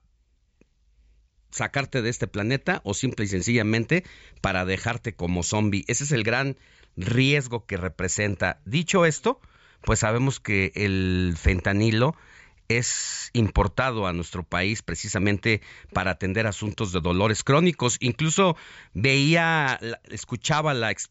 sacarte de este planeta o simple y sencillamente para dejarte como zombie. Ese es el gran... Riesgo que representa. Dicho esto, pues sabemos que el fentanilo es importado a nuestro país precisamente para atender asuntos de dolores crónicos. Incluso veía, escuchaba la